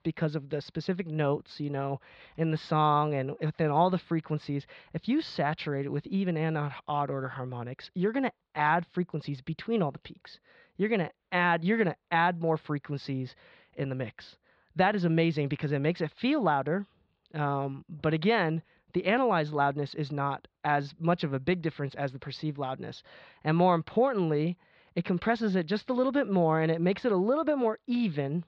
because of the specific notes you know in the song and within all the frequencies if you saturate it with even and odd order harmonics you're gonna add frequencies between all the peaks you're gonna add you're gonna add more frequencies in the mix that is amazing because it makes it feel louder um, but again, the analyzed loudness is not as much of a big difference as the perceived loudness. And more importantly, it compresses it just a little bit more and it makes it a little bit more even